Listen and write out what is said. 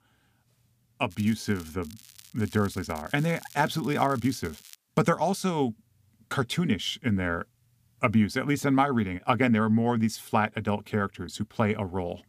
abusive the the dursleys are and they absolutely are abusive but they're also cartoonish in their abuse at least in my reading again there are more of these flat adult characters who play a role